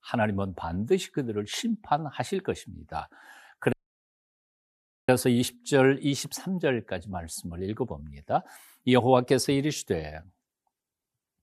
하나님은 반드시 그들을 심판하실 것입니다. 그래서 20절, 23절까지 말씀을 읽어 봅니다. 여호와께서 이르시되